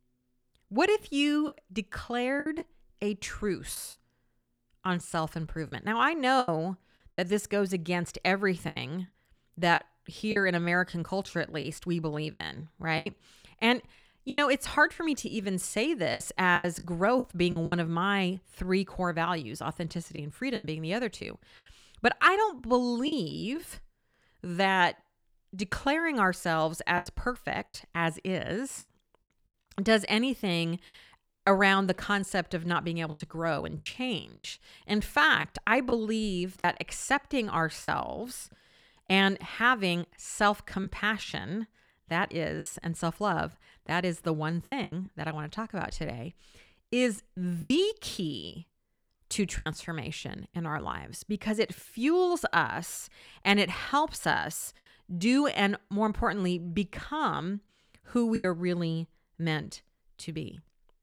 what if you declared a truce on self-improvement now i know that this goes against everything that here in american culture at least we believe in right and you know, it's hard for me to even say this as growth being one of my three core values, authenticity and freedom being the other two. But I don't believe that declaring ourselves as perfect as is does anything around the concept of not being able to grow and change. In fact, I believe that accepting ourselves and having self-compassion that is, and self love, that is the one thing that I want to talk about today, is the key to transformation in our lives because it fuels us and it helps us do, and more importantly, become who we are really meant to be.